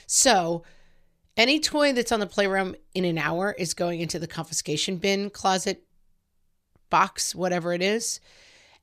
So any toy that's on the playroom in an hour is going into the confiscation bin, closet, box, whatever it is